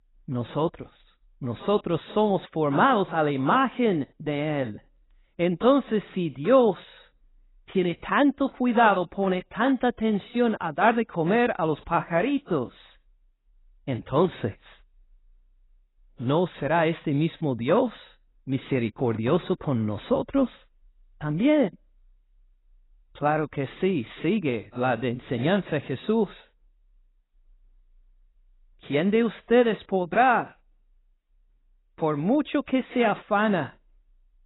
Nosotros. Nosotros somos formados a la imagen de Él. Entonces, si Dios tiene tanto cuidado, pone tanta atención a dar de comer a los pajaritos, entonces, ¿no será este mismo Dios misericordioso con nosotros? También. Claro que sí, sigue la de enseñanza de Jesús. ¿Quién de ustedes podrá, por mucho que se afana,